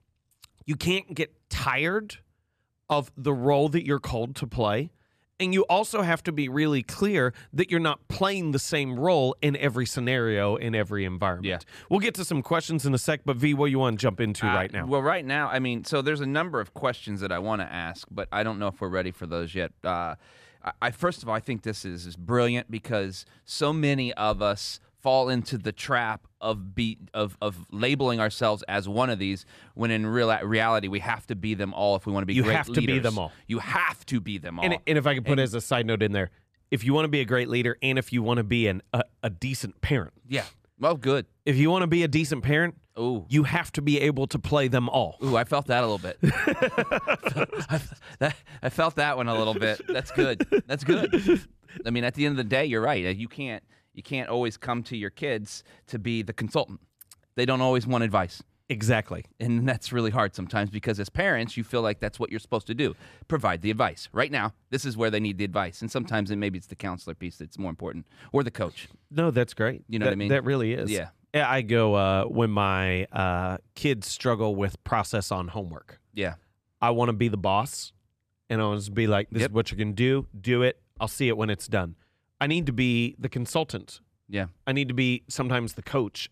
you can't get tired of the role that you're called to play. And you also have to be really clear that you're not playing the same role in every scenario, in every environment. Yeah. We'll get to some questions in a sec, but V, what do you want to jump into uh, right now? Well, right now, I mean, so there's a number of questions that I want to ask, but I don't know if we're ready for those yet. Uh, I, I First of all, I think this is, is brilliant because so many of us. Fall into the trap of be of of labeling ourselves as one of these, when in real reality we have to be them all if we want to be. You great leaders. You have to leaders. be them all. You have to be them all. And, it, and if I could put it as a side note in there, if you want to be a great leader and if you want to be an a, a decent parent, yeah, well, good. If you want to be a decent parent, Ooh. you have to be able to play them all. Oh, I felt that a little bit. I, felt, I, that, I felt that one a little bit. That's good. That's good. I mean, at the end of the day, you're right. You can't. You can't always come to your kids to be the consultant. They don't always want advice. Exactly. And that's really hard sometimes because, as parents, you feel like that's what you're supposed to do provide the advice. Right now, this is where they need the advice. And sometimes, and maybe it's the counselor piece that's more important or the coach. No, that's great. You know that, what I mean? That really is. Yeah. I go uh, when my uh, kids struggle with process on homework. Yeah. I want to be the boss and I always be like, this yep. is what you're going to do, do it. I'll see it when it's done. I need to be the consultant. Yeah. I need to be sometimes the coach